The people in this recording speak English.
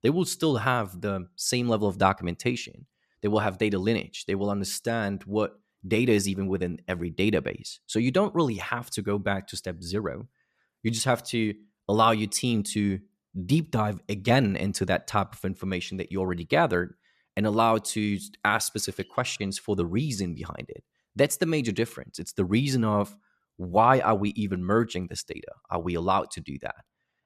they will still have the same level of documentation. They will have data lineage. They will understand what data is even within every database. So you don't really have to go back to step zero. You just have to allow your team to. Deep dive again into that type of information that you already gathered, and allow to ask specific questions for the reason behind it. That's the major difference. It's the reason of why are we even merging this data? Are we allowed to do that?